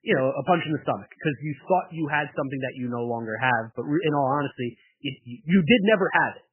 you know a punch in the stomach because you thought you had something that you no longer have. But in all honesty, you, you, you did never have